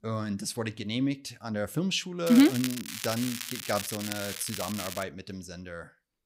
und das wurde genehmigt an der Filmschule mhm. und dann gab es so eine Zusammenarbeit mit dem Sender